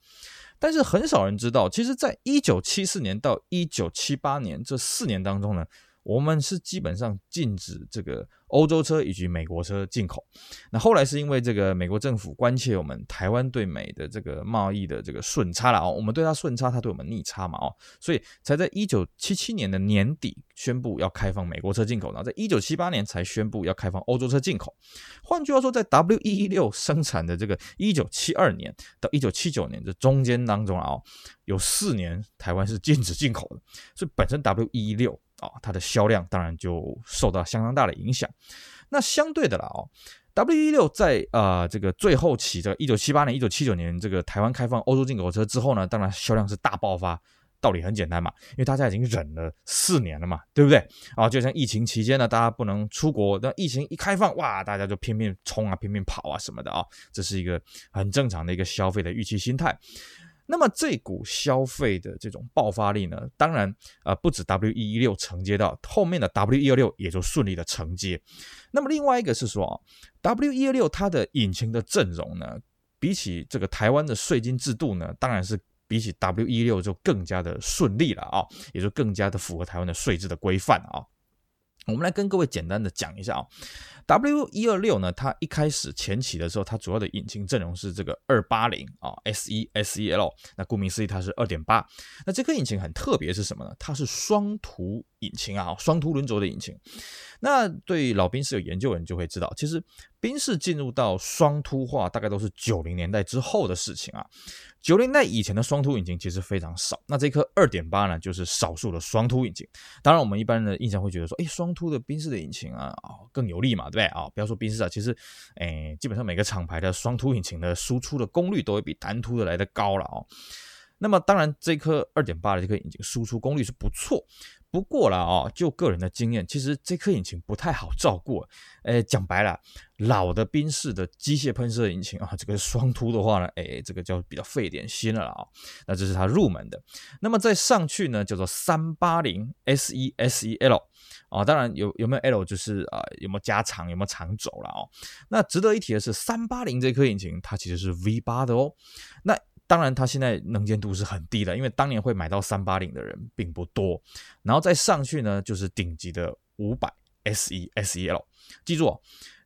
，但是很少人知道，其实在一九七四年到一九七八年这四年当中呢，我们是基本上禁止这个。欧洲车以及美国车进口，那后来是因为这个美国政府关切我们台湾对美的这个贸易的这个顺差了哦，我们对它顺差，它对我们逆差嘛哦，所以才在一九七七年的年底宣布要开放美国车进口，然后在一九七八年才宣布要开放欧洲车进口。换句话说，在 W e 一六生产的这个一九七二年到一九七九年这中间当中啊，有四年台湾是禁止进口的，所以本身 W e 一六。啊、哦，它的销量当然就受到相当大的影响。那相对的啦、哦，哦，W E 六在啊、呃、这个最后期，着一九七八年、一九七九年这个台湾开放欧洲进口车之后呢，当然销量是大爆发。道理很简单嘛，因为大家已经忍了四年了嘛，对不对？啊、哦，就像疫情期间呢，大家不能出国，那疫情一开放，哇，大家就拼命冲啊、拼命跑啊什么的啊、哦，这是一个很正常的一个消费的预期心态。那么这股消费的这种爆发力呢，当然啊、呃，不止 W 一一六承接到后面的 W 一二六也就顺利的承接。那么另外一个是说啊，W 一二六它的引擎的阵容呢，比起这个台湾的税金制度呢，当然是比起 W 1一六就更加的顺利了啊、哦，也就更加的符合台湾的税制的规范啊、哦。我们来跟各位简单的讲一下啊，W 一二六呢，它一开始前期的时候，它主要的引擎阵容是这个二八零啊，S e S E L。S1, SEL, 那顾名思义，它是二点八。那这颗引擎很特别是什么呢？它是双图引擎啊，双图轮轴的引擎。那对老兵是有研究的人就会知道，其实。冰室进入到双凸化大概都是九零年代之后的事情啊，九零年代以前的双凸引擎其实非常少。那这颗二点八呢，就是少数的双凸引擎。当然，我们一般的印象会觉得说，哎，双凸的冰仕的引擎啊，更有力嘛，对不对啊、哦？不要说冰仕啊，其实，诶，基本上每个厂牌的双凸引擎的输出的功率都会比单凸的来的高了哦。那么，当然这颗二点八的这个引擎输出功率是不错。不过了啊、哦，就个人的经验，其实这颗引擎不太好照顾。哎，讲白了，老的宾士的机械喷射引擎啊，这个双凸的话呢，哎，这个就比较费点心了啊、哦。那这是它入门的，那么再上去呢，叫做三八零 S E S E L 啊，当然有有没有 L 就是啊有没有加长有没有长轴了哦，那值得一提的是，三八零这颗引擎它其实是 V 八的哦。那当然，它现在能见度是很低的，因为当年会买到三八零的人并不多。然后再上去呢，就是顶级的五百 S E S E L，记住、哦。